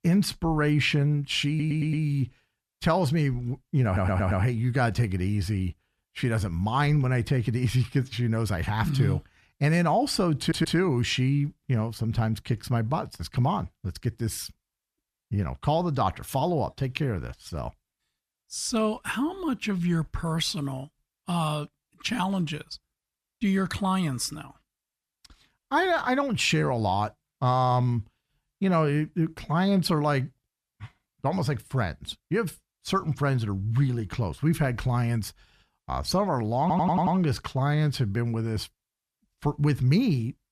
inspiration. She tells me, you know, hey, you got to take it easy. She doesn't mind when I take it easy because she knows I have mm-hmm. to. And then also, too, she, you know, sometimes kicks my butt says, come on, let's get this, you know, call the doctor, follow up, take care of this. So. So how much of your personal uh, challenges do your clients know? I I don't share a lot um you know clients are like almost like friends. you have certain friends that are really close. We've had clients uh, some of our longest clients have been with us for with me